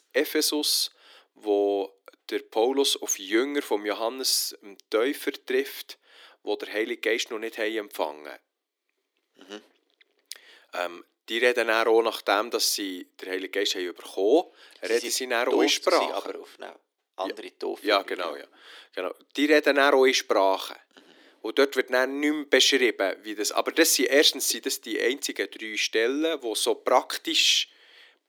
Ephesus wo der Paulus Polos of Jünger van Johannes een tijfer trifft, die de Heilige Geest nog niet heeft ontvangen. Mm -hmm. ähm, die reden er ook dass sie dat ze de Heilige Geest heeft overko. Reden ze naar ooit spraken. Andere tof. Ja, ja, ja, genau. Die reden er in spraken. Mm -hmm. Wo dort wordt niet nüm beschreven, wie Maar dat zijn die einzige drie stellen die so praktisch